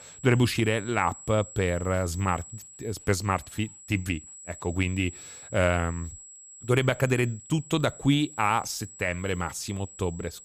dovrebbe uscire l'app per smart, per smart TV. Ecco quindi um, dovrebbe accadere tutto da qui a settembre, massimo ottobre,